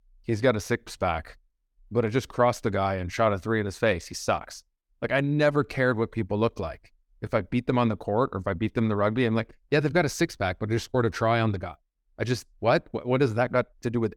he's got a six-pack but i just crossed the guy and shot a three in his face he sucks like I never cared what people looked like if I beat them on the court, or if I beat them in the rugby, I'm like, yeah, they've got a six pack, but they just scored a try on the guy. I just, what, what has that got to do with